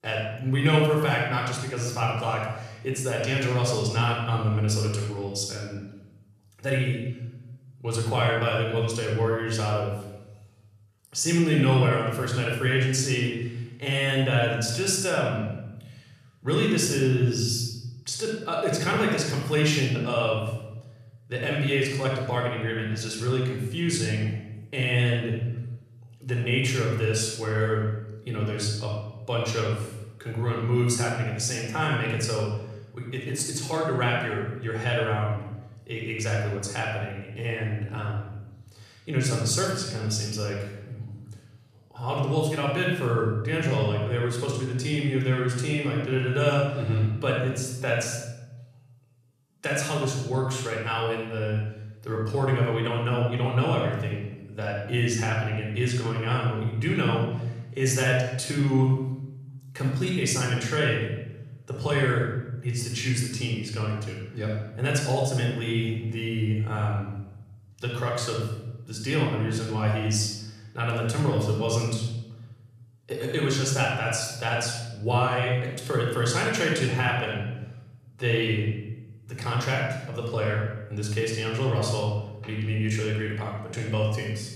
at we know for a fact, not just because it's five o'clock, it's that D'Angelo Russell is not on the Minnesota Timberwolves and that he was acquired by the Golden State Warriors out of seemingly nowhere on the first night of free agency, and uh, it's just um, really this is. Just a, uh, it's kind of like this conflation of the NBA's collective bargaining agreement is just really confusing, and the nature of this, where you know there's a bunch of congruent moves happening at the same time, make it so we, it, it's it's hard to wrap your your head around I- exactly what's happening, and um, you know just on the surface it kind of seems like you know. How did the wolves get outbid for D'Angelo? Like they were supposed to be the team. Here they were his team. Like da da da da. Mm-hmm. But it's that's that's how this works right now in the the reporting of it. We don't know. You don't know everything that is happening and is going on. What you do know is that to complete a sign and trade, the player needs to choose the team he's going to. Yep. And that's ultimately the um the crux of this deal and the reason why he's. Not on the Timberwolves. It wasn't. It, it was just that. That's that's why for for a sign and trade to happen, the the contract of the player in this case, D'Angelo Russell, need to be mutually agreed upon between both teams.